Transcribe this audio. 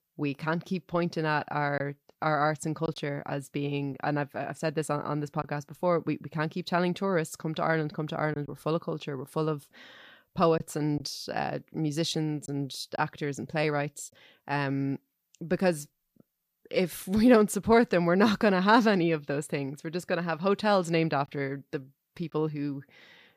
we can't keep pointing at our our arts and culture as being and i've i've said this on, on this podcast before we, we can't keep telling tourists come to ireland come to ireland we're full of culture we're full of Poets and uh, musicians and actors and playwrights, um, because if we don't support them, we're not going to have any of those things. We're just going to have hotels named after the people who